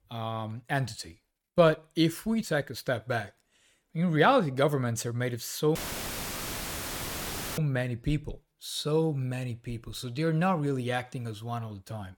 um, entity. But if we take a step back, in reality, governments are made of so many people, so many people. So they're not really acting as one all the time.